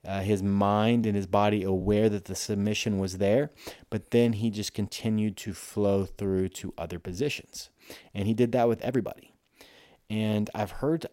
uh, his mind and his body aware that the submission was there but then he just continued to flow through to other positions and he did that with everybody and i've heard